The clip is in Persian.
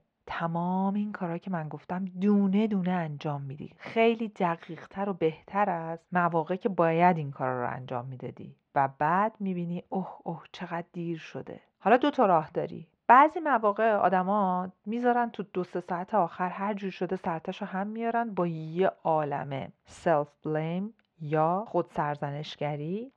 تمام این کارا که من گفتم دونه دونه انجام میدی خیلی دقیق تر و بهتر از مواقع که باید این کارا رو انجام میدادی و بعد میبینی اوه اوه چقدر دیر شده حالا دو تا راه داری بعضی مواقع آدما میذارن تو دو سه ساعت آخر هر جور شده سرتاشو هم میارن با یه عالمه سلف بلیم یا خود سرزنشگری